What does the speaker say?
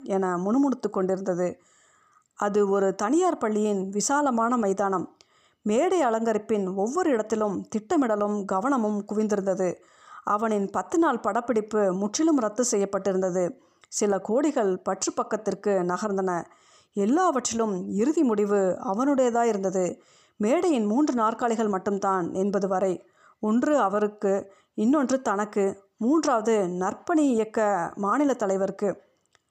என முணுமுணுத்துக் கொண்டிருந்தது அது ஒரு தனியார் பள்ளியின் விசாலமான மைதானம் மேடை அலங்கரிப்பின் ஒவ்வொரு இடத்திலும் திட்டமிடலும் கவனமும் குவிந்திருந்தது அவனின் பத்து நாள் படப்பிடிப்பு முற்றிலும் ரத்து செய்யப்பட்டிருந்தது சில கோடிகள் பற்று பக்கத்திற்கு நகர்ந்தன எல்லாவற்றிலும் இறுதி முடிவு இருந்தது மேடையின் மூன்று நாற்காலிகள் மட்டும்தான் என்பது வரை ஒன்று அவருக்கு இன்னொன்று தனக்கு மூன்றாவது நற்பணி இயக்க மாநில தலைவருக்கு